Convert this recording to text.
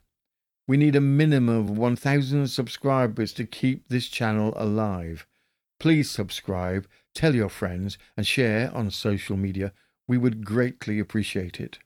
We need a minimum of 1,000 subscribers to keep this channel alive. Please subscribe, tell your friends, and share on social media. We would greatly appreciate it.